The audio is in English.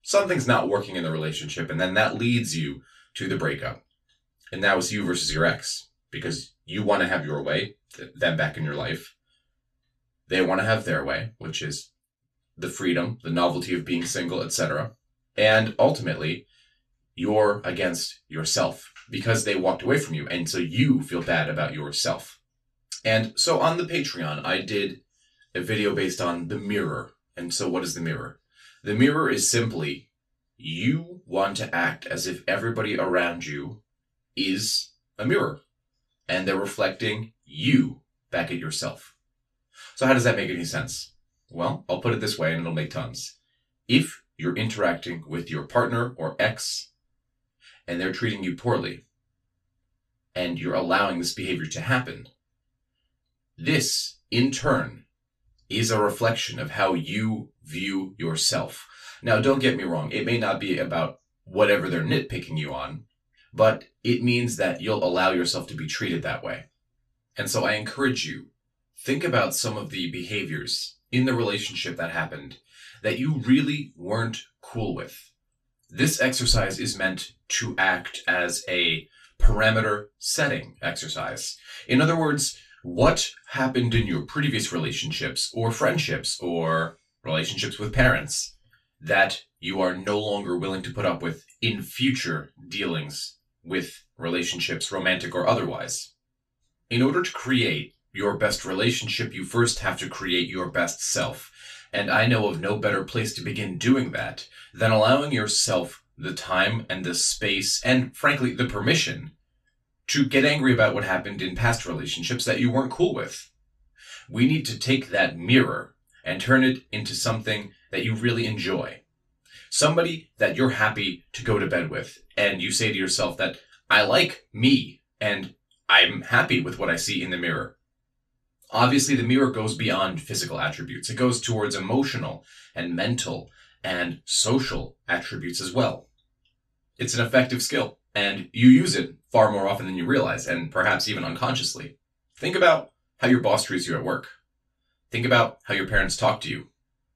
something's not working in the relationship, and then that leads you to the breakup. And now it's you versus your ex, because you want to have your way, th- them back in your life. They want to have their way, which is the freedom, the novelty of being single, etc. And ultimately. You're against yourself because they walked away from you. And so you feel bad about yourself. And so on the Patreon, I did a video based on the mirror. And so, what is the mirror? The mirror is simply you want to act as if everybody around you is a mirror and they're reflecting you back at yourself. So, how does that make any sense? Well, I'll put it this way and it'll make tons. If you're interacting with your partner or ex, and they're treating you poorly, and you're allowing this behavior to happen. This, in turn, is a reflection of how you view yourself. Now, don't get me wrong, it may not be about whatever they're nitpicking you on, but it means that you'll allow yourself to be treated that way. And so I encourage you think about some of the behaviors in the relationship that happened that you really weren't cool with. This exercise is meant. To act as a parameter setting exercise. In other words, what happened in your previous relationships or friendships or relationships with parents that you are no longer willing to put up with in future dealings with relationships, romantic or otherwise? In order to create your best relationship, you first have to create your best self. And I know of no better place to begin doing that than allowing yourself. The time and the space, and frankly, the permission to get angry about what happened in past relationships that you weren't cool with. We need to take that mirror and turn it into something that you really enjoy. Somebody that you're happy to go to bed with, and you say to yourself that I like me and I'm happy with what I see in the mirror. Obviously, the mirror goes beyond physical attributes, it goes towards emotional and mental. And social attributes as well. It's an effective skill, and you use it far more often than you realize, and perhaps even unconsciously. Think about how your boss treats you at work. Think about how your parents talk to you.